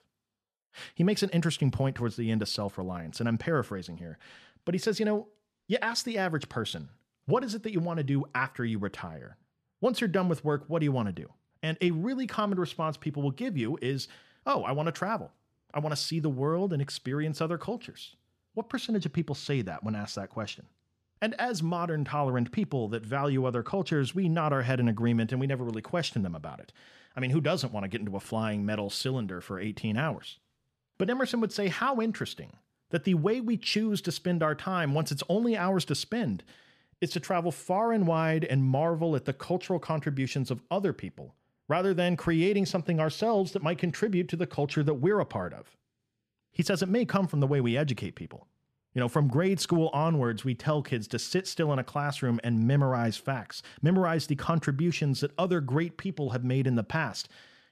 He makes an interesting point towards the end of self reliance, and I'm paraphrasing here. But he says, You know, you ask the average person, what is it that you want to do after you retire? Once you're done with work, what do you want to do? And a really common response people will give you is, Oh, I want to travel. I want to see the world and experience other cultures. What percentage of people say that when asked that question? And as modern tolerant people that value other cultures, we nod our head in agreement and we never really question them about it. I mean, who doesn't want to get into a flying metal cylinder for 18 hours? But Emerson would say, How interesting that the way we choose to spend our time, once it's only ours to spend, is to travel far and wide and marvel at the cultural contributions of other people, rather than creating something ourselves that might contribute to the culture that we're a part of. He says it may come from the way we educate people. You know, from grade school onwards, we tell kids to sit still in a classroom and memorize facts, memorize the contributions that other great people have made in the past.